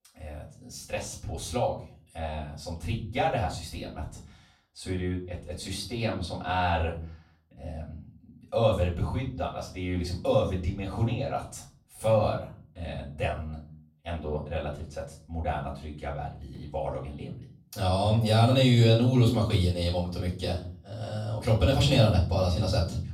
eh, stresspåslag som triggar det här systemet så är det ju ett, ett system som är eh, överbeskyddande, alltså det är ju liksom överdimensionerat för eh, den ändå relativt sett moderna trygga värld vi i vardagen lever i. Ja, hjärnan är ju en orosmaskin i mångt och mycket eh, och kroppen är fascinerande på alla sina sätt.